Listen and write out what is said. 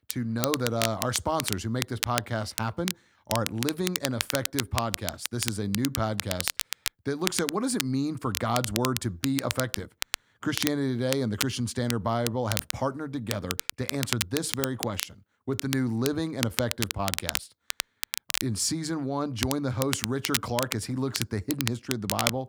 to know that uh, our sponsors, who make this podcast happen, are Living and Effective Podcast. This is a new podcast that looks at what does it mean for God's Word to be effective. Christianity Today and the Christian Standard Bible have partnered together to answer this very question with the new Living and Effective Podcast. In season one, join the host, Richard Clark, as he looks at the hidden history of the Bible.